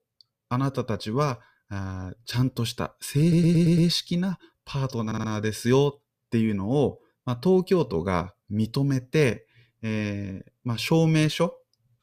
あなたたちはちゃんとした正式なパートナーですよっていうのを、まあ、東京都が認めて、えーまあ、証明書